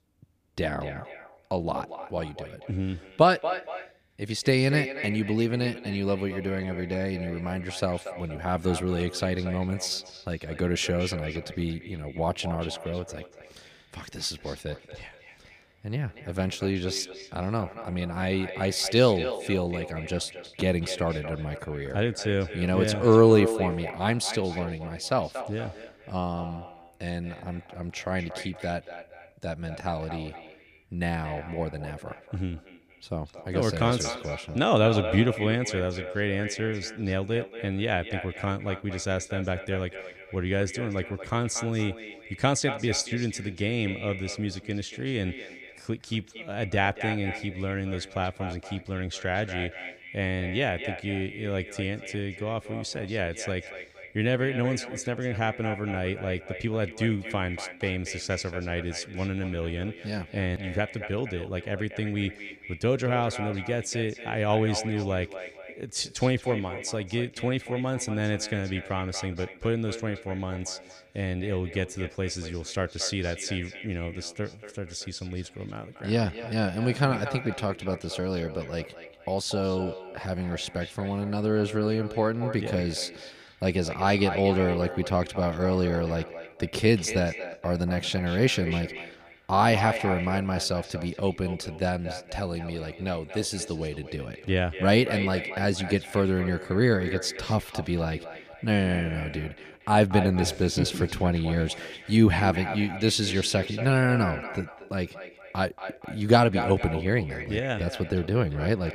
down a lot while you do it, mm-hmm. but. If you stay in it and you believe in it and you love what you're doing every day and you remind yourself when you have those really exciting moments like I go to shows and I get to be, you know, watch an artist grow, it's like fuck this is worth it. Yeah. And yeah, eventually you just I don't know. I mean, I I still feel like I'm just getting started in my career. I do too. You know, yeah. it's early for me. I'm still learning myself. Yeah. Um and I'm I'm trying to keep that that mentality now more than ever. Mhm. So I no, guess we're that const- answers the question. No, that was a beautiful answer. That was a great answer. It was, nailed it. And yeah, I think we're con- like we just asked them back there. Like, what are you guys doing? Like, we're constantly. You constantly have to be a student to the game of this music industry and cl- keep adapting and keep learning those platforms and keep learning strategy. And yeah, I think you like to, to go off what you said. Yeah, it's like you're never. No one's. It's never going to happen overnight. Like the people that do find fame success overnight is one in a million. Yeah, and you have to build it. Like everything we. With Dojo House, when nobody gets it, I always knew like it's twenty four months. Like get twenty four months, and then it's gonna be promising. But put in those twenty four months, and it'll get to the places you'll start to see that see you know the start, start to see some leaves growing out of the ground. Yeah, yeah. And we kind of yeah. I think we talked about this earlier, but like also having respect for one another is really important because yeah. like as I get older, like we talked about earlier, like the kids that are the next generation, like i have to remind myself to be open to them telling me like no this is the way to do it yeah right and like as you get further in your career it gets tough to be like no no no, no dude i've been in this business for 20 years you haven't you this is your second no no no, no. The, like i you got to be open to hearing that like, yeah that's what they're doing right